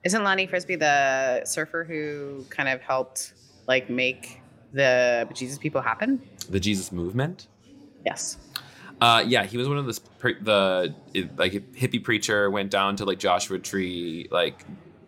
Isn't Lonnie Frisbee the surfer who kind of helped like make the Jesus people happen? The Jesus movement. Yes. Uh, yeah, he was one of the, the, like, hippie preacher, went down to, like, Joshua Tree, like,